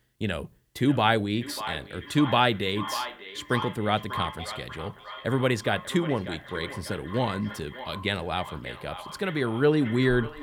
You know, two bye weeks and or two by dates sprinkled throughout the conference schedule. Everybody's got two one-week breaks instead of one to again allow for makeups. It's going to be a really weird,